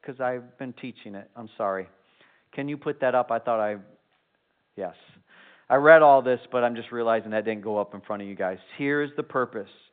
I've been teaching it. I'm sorry. Can you put that up? I thought I yes. I read all this, but I'm just realizing that didn't go up in front of you guys. Here is the purpose